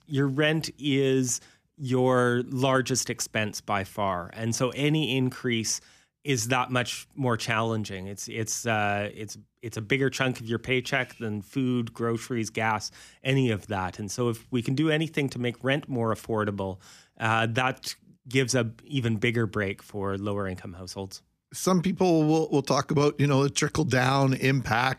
your rent is your largest expense by far. And so any increase. Is that much more challenging? It's it's uh, it's it's a bigger chunk of your paycheck than food, groceries, gas, any of that. And so, if we can do anything to make rent more affordable, uh, that gives a even bigger break for lower income households. Some people will will talk about you know the trickle down